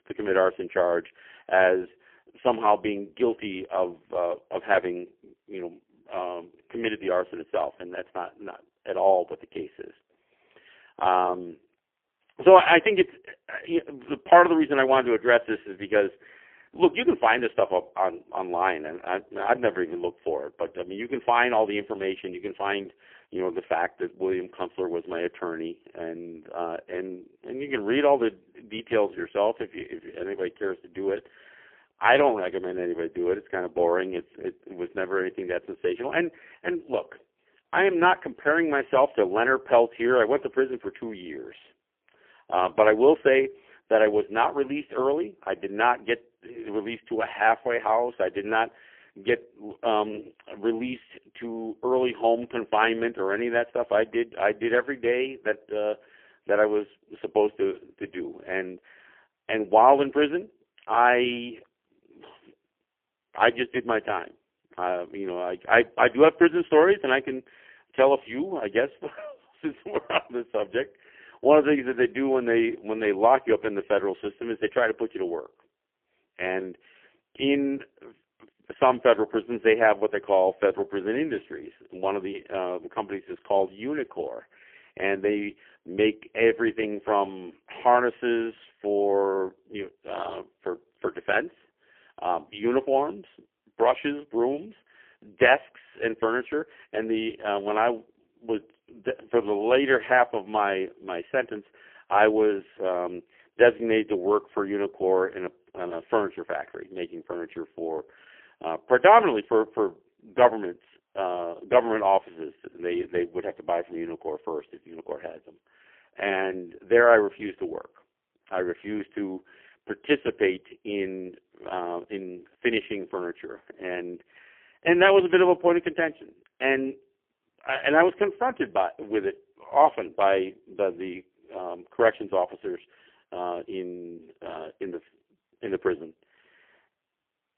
to commit arson charge as somehow being guilty of uh, of having you know um, committed the arson itself, and that's not not at all what the case is. Um. So I think it's you know, part of the reason I wanted to address this is because, look, you can find this stuff up on, online and I, I've never even looked for it. But I mean, you can find all the information. You can find, you know, the fact that William Kunstler was my attorney and uh, and and you can read all the details yourself if, you, if anybody cares to do it. I don't recommend anybody do it. It's kind of boring. It, it was never anything that sensational. And and look, I am not comparing myself to Leonard Peltier. I went to prison for two years. Uh, but I will say that I was not released early. I did not get released to a halfway house. I did not get um, released to early home confinement or any of that stuff I did, I did every day that, uh, that I was supposed to, to do. And, and while in prison, I I just did my time. Uh, you know, I, I, I do have prison stories and I can tell a few, I guess since we're on this subject. One of the things that they do when they when they lock you up in the federal system is they try to put you to work, and in f- some federal prisons they have what they call federal prison industries. One of the uh, the companies is called Unicor, and they make everything from harnesses for you know, uh, for for defense, um, uniforms, brushes, brooms, desks and furniture. And the uh, when I was de- for the later half of my, my sentence, I was um, designated to work for Unicor in a, in a furniture factory, making furniture for uh, predominantly for for governments, uh, government offices. They they would have to buy from Unicor first if Unicor had them. And there I refused to work. I refused to participate in uh, in finishing furniture. And, and that was a bit of a point of contention. And and I was confronted by, with it often by by the um, corrections officers uh, in uh, in the in the prison.